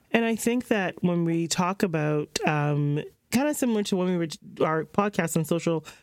And I think that when we talk about, kind of similar to when we were our podcast on social